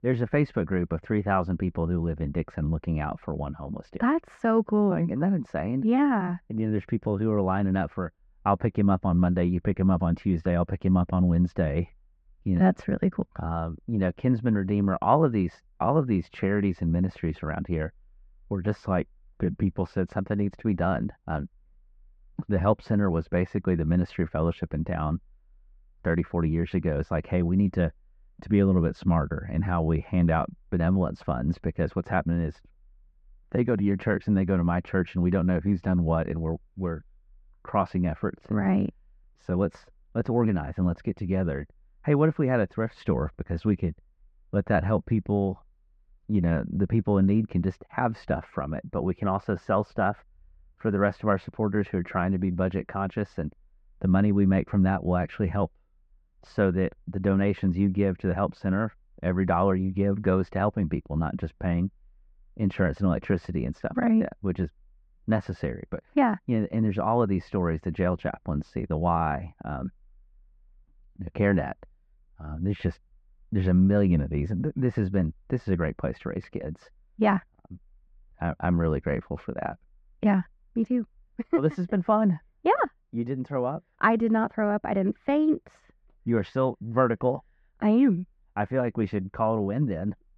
there's a Facebook group of three thousand people who live in Dixon looking out for one homeless dude. That's so cool. Like, isn't that insane? Yeah. And you know, there's people who are lining up for I'll pick him up on Monday, you pick him up on Tuesday, I'll pick him up on Wednesday. You know that's really cool. Uh, you know, Kinsman Redeemer, all of these all of these charities and ministries around here were just like good people said something needs to be done. Uh, the help center was basically the ministry fellowship in town. 30, 40 years ago, it's like, hey, we need to to be a little bit smarter in how we hand out benevolence funds because what's happening is they go to your church and they go to my church and we don't know who's done what and we're we're crossing efforts, right? And so let's let's organize and let's get together. Hey, what if we had a thrift store because we could let that help people? You know, the people in need can just have stuff from it, but we can also sell stuff. For the rest of our supporters who are trying to be budget conscious and the money we make from that will actually help so that the donations you give to the help center every dollar you give goes to helping people not just paying insurance and electricity and stuff right. like that, which is necessary but yeah you know, and there's all of these stories the jail chaplains see the why um the care net uh, there's just there's a million of these and th- this has been this is a great place to raise kids yeah um, I- I'm really grateful for that, yeah. Me too. well, this has been fun. Yeah. You didn't throw up. I did not throw up. I didn't faint. You are still vertical. I am. I feel like we should call it a win then.